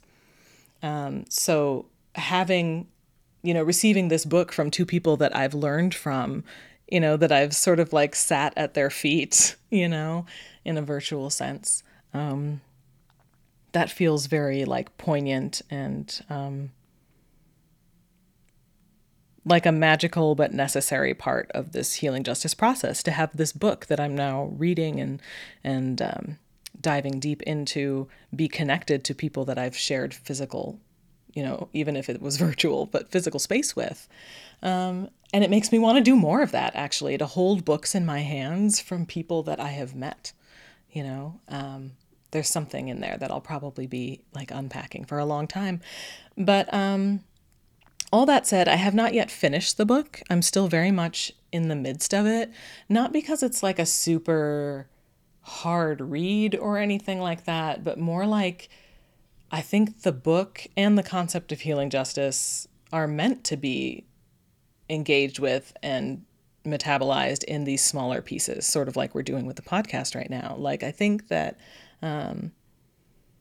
Um, so, having, you know, receiving this book from two people that I've learned from. You know that I've sort of like sat at their feet, you know, in a virtual sense. Um, that feels very like poignant and um, like a magical but necessary part of this healing justice process. To have this book that I'm now reading and and um, diving deep into, be connected to people that I've shared physical you know even if it was virtual but physical space with um, and it makes me want to do more of that actually to hold books in my hands from people that i have met you know um, there's something in there that i'll probably be like unpacking for a long time but um, all that said i have not yet finished the book i'm still very much in the midst of it not because it's like a super hard read or anything like that but more like I think the book and the concept of healing justice are meant to be engaged with and metabolized in these smaller pieces, sort of like we're doing with the podcast right now. Like, I think that um,